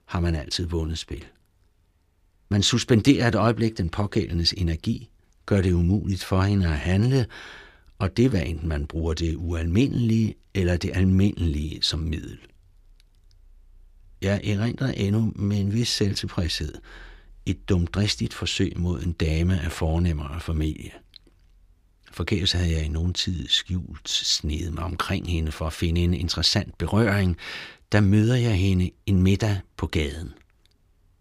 har man altid vundet spil. Man suspenderer et øjeblik den pågældendes energi, gør det umuligt for hende at handle, og det var enten man bruger det ualmindelige eller det almindelige som middel. Jeg erindrer endnu med en vis selvtilfredshed et dumdristigt forsøg mod en dame af fornemmere familie. Forgæves havde jeg i nogen tid skjult sned mig omkring hende for at finde en interessant berøring, der møder jeg hende en middag på gaden.